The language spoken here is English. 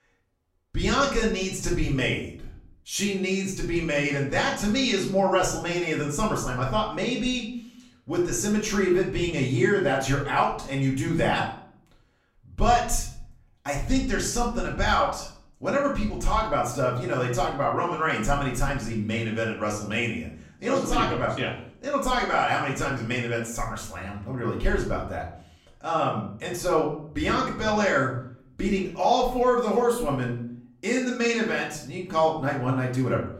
Bianca needs to be made. She needs to be made. And that to me is more WrestleMania than SummerSlam. I thought maybe with the symmetry of it being a year, that's your out and you do that. But I think there's something about Whenever people talk about stuff, you know they talk about Roman Reigns. How many times is he main event in WrestleMania? They WrestleMania don't talk films, about. Yeah. They do talk about how many times the main event SummerSlam. Nobody really cares about that. Um. And so Bianca Belair beating all four of the Horsewomen in the main event. and You can call it night one, night two, whatever.